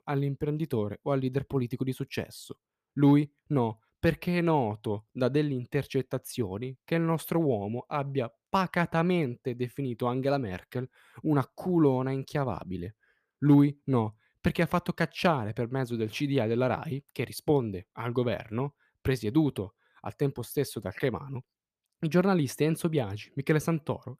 all'imprenditore o al leader politico di successo. Lui no, perché è noto da delle intercettazioni che il nostro uomo abbia pacatamente definito Angela Merkel una culona inchiavabile. Lui no, perché ha fatto cacciare per mezzo del CDA della RAI, che risponde al governo, presieduto al tempo stesso dal Cremano. Giornalisti Enzo Biagi, Michele Santoro